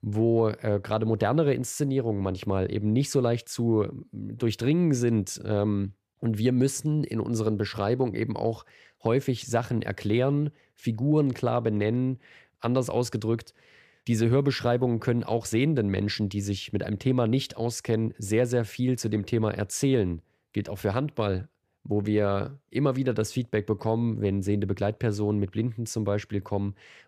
wo gerade modernere Inszenierungen manchmal eben nicht so leicht zu durchdringen sind. Und wir müssen in unseren Beschreibungen eben auch häufig Sachen erklären, Figuren klar benennen anders ausgedrückt, diese Hörbeschreibungen können auch sehenden Menschen, die sich mit einem Thema nicht auskennen, sehr, sehr viel zu dem Thema erzählen. Geht auch für Handball, wo wir immer wieder das Feedback bekommen, wenn sehende Begleitpersonen mit Blinden zum Beispiel kommen